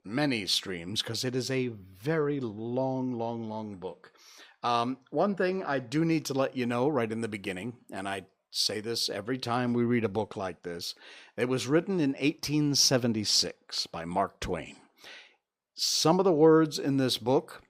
Many streams because it is a very long, long, long book. Um, one thing I do need to let you know right in the beginning, and I say this every time we read a book like this, it was written in 1876 by Mark Twain. Some of the words in this book